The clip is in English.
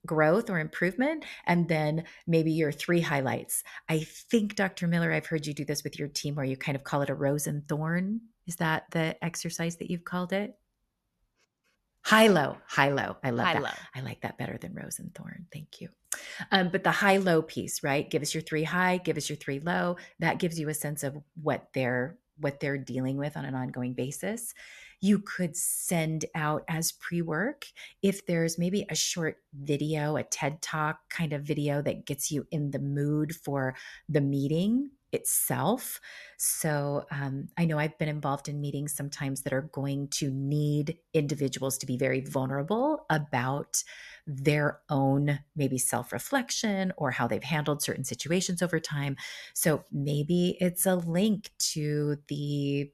growth or improvement and then maybe your three highlights i think dr miller i've heard you do this with your team where you kind of call it a rose and thorn is that the exercise that you've called it High low, high low. I love high that. Low. I like that better than Rose and Thorn. Thank you. Um, but the high low piece, right? Give us your three high. Give us your three low. That gives you a sense of what they're what they're dealing with on an ongoing basis. You could send out as pre work if there's maybe a short video, a TED Talk kind of video that gets you in the mood for the meeting. Itself. So um, I know I've been involved in meetings sometimes that are going to need individuals to be very vulnerable about their own maybe self reflection or how they've handled certain situations over time. So maybe it's a link to the